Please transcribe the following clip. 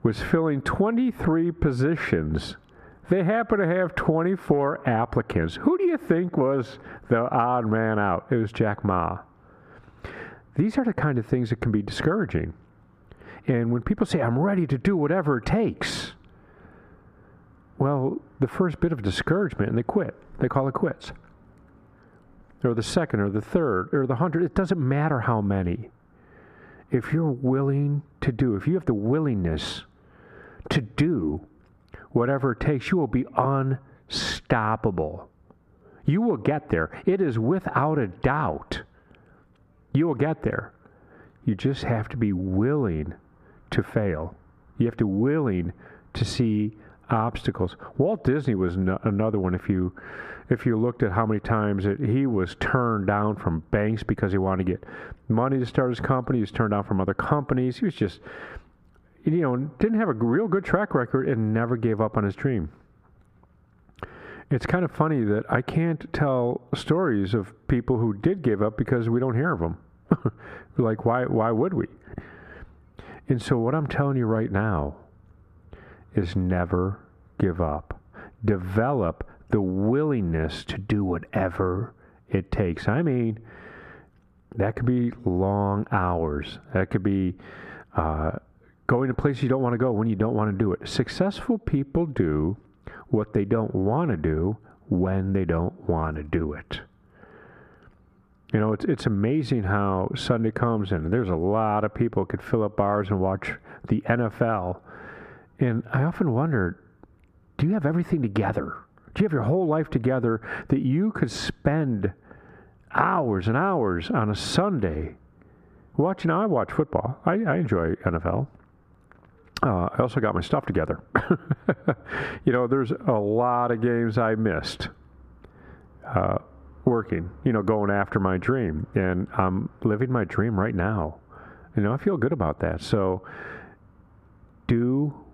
Was filling 23 positions. They happen to have 24 applicants. Who do you think was the odd man out? It was Jack Ma. These are the kind of things that can be discouraging. And when people say, I'm ready to do whatever it takes, well, the first bit of discouragement, and they quit. They call it quits. Or the second, or the third, or the hundred. It doesn't matter how many. If you're willing to do, if you have the willingness, to do, whatever it takes, you will be unstoppable. You will get there. It is without a doubt, you will get there. You just have to be willing to fail. You have to be willing to see obstacles. Walt Disney was no, another one. If you, if you looked at how many times that he was turned down from banks because he wanted to get money to start his company, he was turned down from other companies. He was just you know didn't have a real good track record and never gave up on his dream it's kind of funny that i can't tell stories of people who did give up because we don't hear of them like why why would we and so what i'm telling you right now is never give up develop the willingness to do whatever it takes i mean that could be long hours that could be uh Going to places you don't want to go when you don't want to do it. Successful people do what they don't want to do when they don't want to do it. You know, it's it's amazing how Sunday comes and there's a lot of people could fill up bars and watch the NFL. And I often wonder, do you have everything together? Do you have your whole life together that you could spend hours and hours on a Sunday watching? Now, I watch football. I, I enjoy NFL. Uh, I also got my stuff together. you know, there's a lot of games I missed uh, working, you know, going after my dream. And I'm living my dream right now. You know, I feel good about that. So do